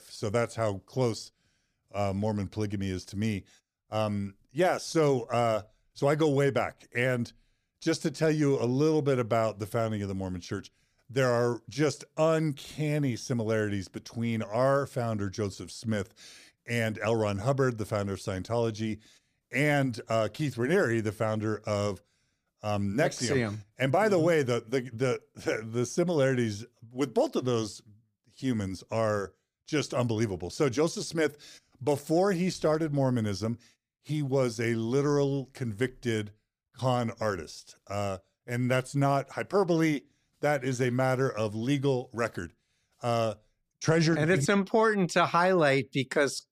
so that's how close uh, Mormon polygamy is to me. Um, yeah, so uh, so I go way back. And just to tell you a little bit about the founding of the Mormon Church, there are just uncanny similarities between our founder Joseph Smith and L. Ron Hubbard, the founder of Scientology, and uh, Keith Ranieri, the founder of. Um, next year and by the mm-hmm. way the, the, the, the similarities with both of those humans are just unbelievable so joseph smith before he started mormonism he was a literal convicted con artist uh, and that's not hyperbole that is a matter of legal record uh, treasured- and it's important to highlight because